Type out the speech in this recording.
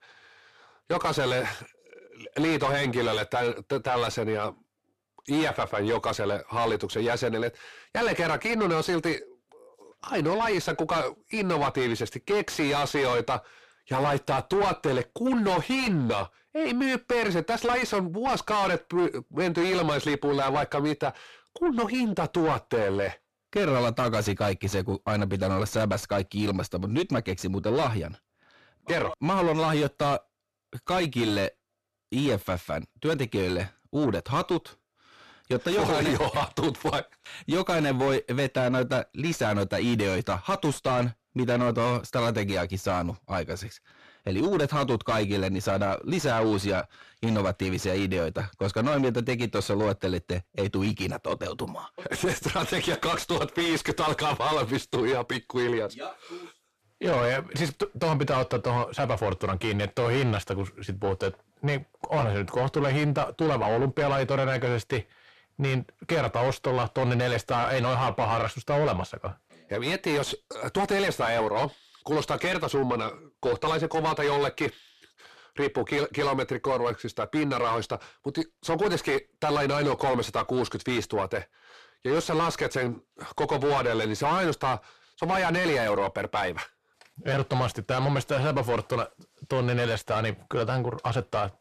Jokaiselle liitohenkilölle, t- t- tällaisen ja IFFn jokaiselle hallituksen jäsenelle. Jälleen kerran, Kinnunen on silti ainoa lajissa, kuka innovatiivisesti keksii asioita ja laittaa tuotteelle kunnon hinna. Ei myy perse. Tässä lajissa on vuosikaudet menty ilmaislipuilla ja vaikka mitä. Kunnon hinta tuotteelle. Kerralla takaisin kaikki se, kun aina pitää olla säbässä kaikki ilmasta, mutta nyt mä keksin muuten lahjan. Kerro. Mä haluan lahjoittaa kaikille... IFF-työntekijöille uudet hatut, jotta jokainen, vai jo, hatut vai? jokainen voi vetää noita, lisää noita ideoita hatustaan, mitä noita on strategiakin saanut aikaiseksi. Eli uudet hatut kaikille, niin saadaan lisää uusia innovatiivisia ideoita, koska noin, mitä tekin tuossa luettelitte, ei tule ikinä toteutumaan. Se strategia 2050 alkaa valmistua ihan pikkuhiljaa. Joo, ja siis tuohon pitää ottaa tuohon Säpäfortunan kiinni, että tuohon hinnasta, kun sitten puhutte, että, niin onhan se nyt kohtuullinen hinta, tuleva ei todennäköisesti, niin kerta ostolla tonni 400, ei noin halpaa harrastusta ole olemassakaan. Ja miettii, jos 1400 euroa kuulostaa kertasummana kohtalaisen kovalta jollekin, riippuu kilometrikorvauksista ja pinnarahoista, mutta se on kuitenkin tällainen ainoa 365 tuote. Ja jos sä lasket sen koko vuodelle, niin se on ainoastaan, se on vajaa 4 euroa per päivä. Ehdottomasti. Tämä mun mielestä tämä Säpäfortuna 1400, niin kyllä tähän kun asettaa